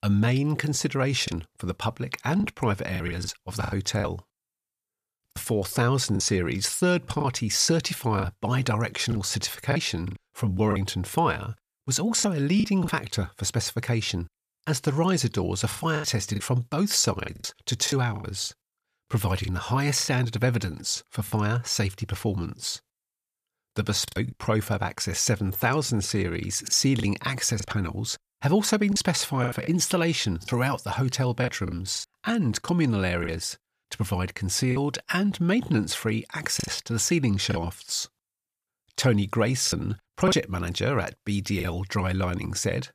A main consideration for the public and private areas of the hotel, the four thousand series third-party certifier bidirectional certification. From Warrington Fire was also a leading factor for specification as the riser doors are fire tested from both sides to two hours, providing the highest standard of evidence for fire safety performance. The bespoke ProFab Access 7000 series ceiling access panels have also been specified for installation throughout the hotel bedrooms and communal areas to provide concealed and maintenance free access to the ceiling shafts. Tony Grayson Project Manager at BDL Dry Lining said,